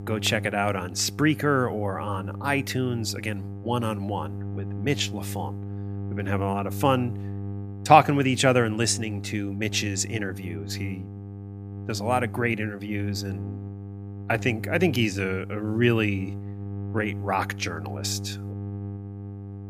go check it out on Spreaker or on iTunes. Again, one on one with Mitch LaFon. We've been having a lot of fun talking with each other and listening to Mitch's interviews. He does a lot of great interviews and I think I think he's a, a really Great rock journalist.